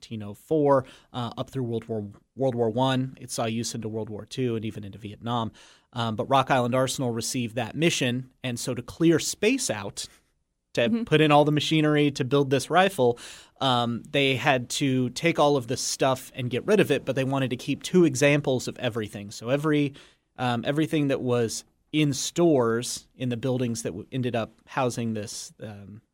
uh, up through World War World War One. It saw use into World War II and even into Vietnam. Um, but Rock Island Arsenal received that mission. And so to clear space out, to mm-hmm. put in all the machinery to build this rifle, um, they had to take all of this stuff and get rid of it, but they wanted to keep two examples of everything. So every um, everything that was. In stores, in the buildings that ended up housing this, um,